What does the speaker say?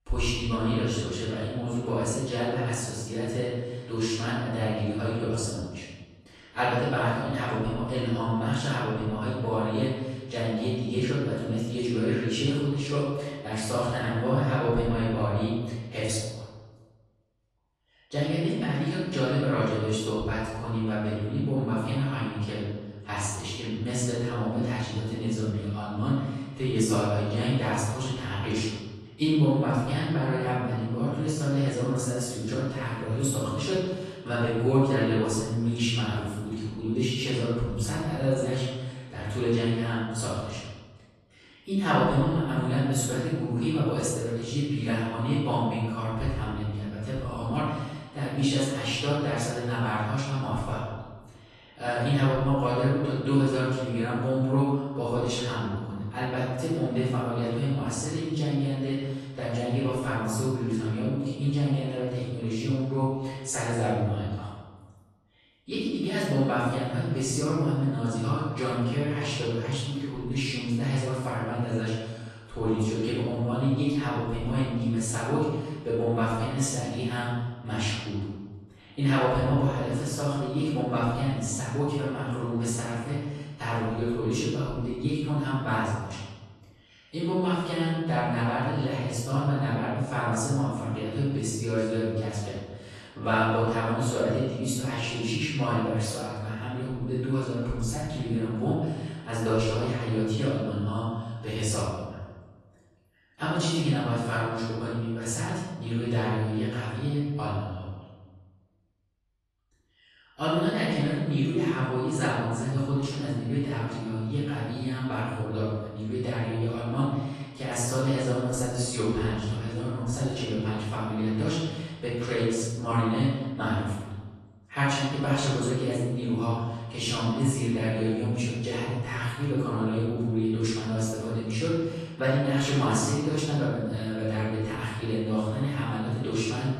پشتیبانی داشته باشه و این موضوع باعث جلب حساسیت دشمن و درگیری های توی آسمان میشد البته بعدها این هواپیما الهام بخش هواپیماهای باری جنگی دیگه شد و تونست یه جورایی ریشه خودش رو در ساخت انواع هواپیماهای باری حفظ بکنه جنگنده بعدی که جالب راجبش صحبت کنیم و بدونیم بومبفکن هاینکل هستش که مثل تمام تجهیزات نظامی آلمان طی سالهای جنگ دستخوش تغییر شد. این بمبافکن برای اولین بار توی سال 1934 طراحی و ساخته شد و به گرگ در لباس میش معروف بود که حدود 6500 عدد ازش در طول جنگ هم ساخته شد این هواپیما معمولا به صورت گروهی و با استراتژی بیرحمانه بامبینگ کارپت حمله میکرد و طبق آمار در بیش از 80 درصد نبردهاش هم موفق بود این هواپیما قادر بود تا 2000 کیلوگرم بمب رو با خودش حمل بکنه البته عمده فعالیت‌های مؤثر این جنگنده در جنگ با فرانسه و بریتانیا بود که این جنگنده و تکنولوژی اون رو سر زبون ها انداخت یکی دیگه از بمب های بسیار مهم نازی ها جانکر 88 بود که حدود 16 هزار فروند ازش تولید شد که به عنوان یک هواپیمای نیمه سبک به بمب سریع هم مشهور بود این هواپیما با هدف ساخت یک بمب افکن سبک و مقرون به صرفه طراحی و تولید شد و حدود یک تن هم وزن داشت این بمب افکن در نبرد لهستان و نبرد فرانسه موفقیت‌های بسیار زیادی کسب کرد و با توان سرعت 286 دو مایل بر ساعت و حمل حدود 2500 کیلوگرم بمب از داشته‌های حیاتی آلمان ها به حساب می‌آمد اما چیزی که نباید فراموش بکنیم این وسط نیروی دریایی قوی آلمان ها بود آلمان ها در کنار نیروی هوایی زبان زد خودشون از نیروی دریایی قوی هم برخوردار بودند. نیروی دریایی آلمان که از سال 1935 تا 1945 فعالیت داشت به کریکس مارینه معروف بود هرچند که بخش بزرگی از این نیروها که شامل زیر دریایی ها میشد جهت تخریب کانال های عبوری دشمن ها استفاده میشد ولی نقش موثری داشتند و در به تأخیر انداختن حملات دشمن